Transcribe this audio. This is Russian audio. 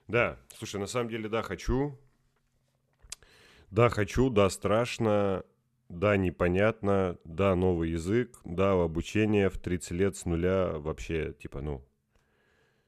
Да, слушай, на самом деле, да, хочу. Да, хочу, да, страшно. Да, непонятно, да, новый язык, да, обучение в 30 лет с нуля вообще, типа, ну...